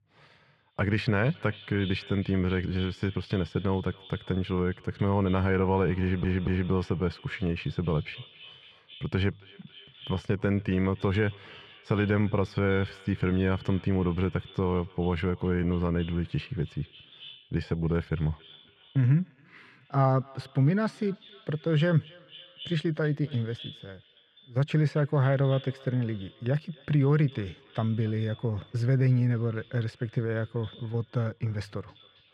a když ne, tak když ten tým řekl, že si prostě nesednou, tak, tak ten člověk, tak jsme ho nenahajovali, i když byl sebe zkušenější, sebe lepší. Protože vlastně ten tým, to, že se lidem pracuje v té firmě a v tom týmu dobře, tak to považuji jako jednu z nejdůležitějších věcí, když se buduje firma. Uh-huh. A vzpomíná si, protože přišly tady ty investice, začali se jako hajrovat externí lidi. Jaký priority tam byly jako zvedení nebo respektive jako od investorů?